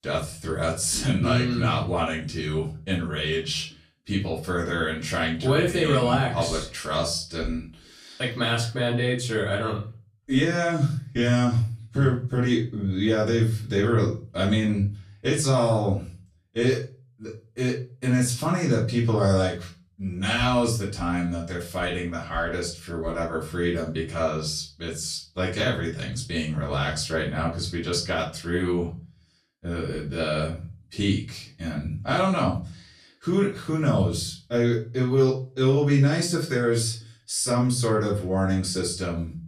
death threats and like mm. not wanting to enrage people further and trying to. What if they relax public trust and like mask mandates or I don't. Yeah, yeah, pretty yeah. They've they've. I mean, it's all it it. And it's funny that people are like now's the time that they're fighting the hardest for whatever freedom because it's like everything's being relaxed right now cuz we just got through uh, the peak and I don't know who who knows I it will it will be nice if there's some sort of warning system